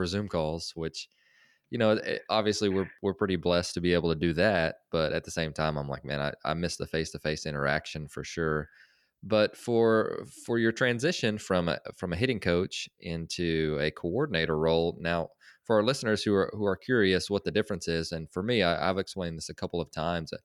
Zoom calls. Which, you know, obviously we're we're pretty blessed to be able to do that. But at the same time, I'm like, man, I, I miss the face to face interaction for sure. But for for your transition from a, from a hitting coach into a coordinator role, now for our listeners who are who are curious what the difference is, and for me, I, I've explained this a couple of times,